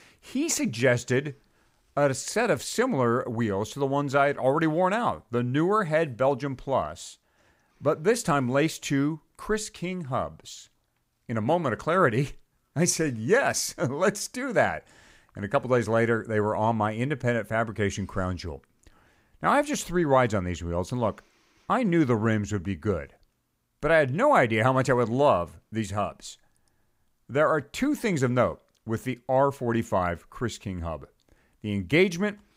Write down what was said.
He suggested a set of similar wheels to the ones I had already worn out the newer Head Belgium Plus, but this time laced to Chris King Hubs. In a moment of clarity, I said, Yes, let's do that. And a couple of days later, they were on my independent fabrication crown jewel. Now I have just three rides on these wheels, and look, I knew the rims would be good, but I had no idea how much I would love these hubs. There are two things of note with the R45 Chris King hub the engagement